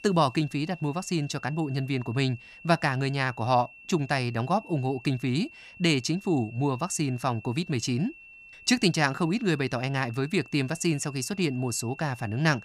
tự bỏ kinh phí đặt mua vaccine cho cán bộ nhân viên của mình và cả người nhà của họ, chung tay đóng góp ủng hộ kinh phí để chính phủ mua vaccine phòng COVID-19. Trước tình trạng không ít người bày tỏ e ngại với việc tiêm vaccine sau khi xuất hiện một số ca phản ứng nặng,